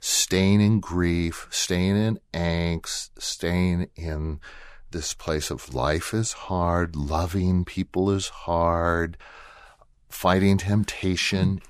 Staying in grief, staying in angst, staying in this place of life is hard, loving people is hard, fighting temptation